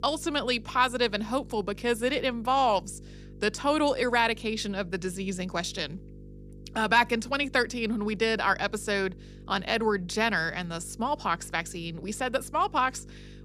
ultimately positive and hopeful because it involves the total eradication of the disease in question. Uh, back in 2013, when we did our episode on Edward Jenner and the smallpox vaccine, we said that smallpox